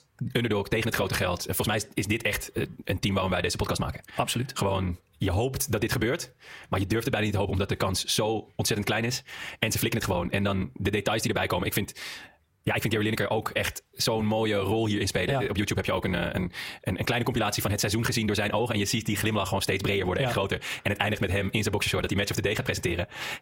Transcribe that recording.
Underdog tegen het grote geld, volgens mij is, is dit echt uh, een team waarom wij deze podcast maken. Absoluut. Gewoon, je hoopt dat dit gebeurt. Maar je durft het bijna niet te hopen, omdat de kans zo ontzettend klein is. En ze flikken het gewoon. En dan de details die erbij komen. Ik vind. Ja, ik vind Gary Lineker ook echt zo'n mooie rol hierin spelen. Ja. Op YouTube heb je ook een, een, een, een kleine compilatie van het seizoen gezien door zijn ogen. En je ziet die glimlach gewoon steeds breder worden ja. en groter. En het eindigt met hem in zijn boxershort dat hij match of the day gaat presenteren.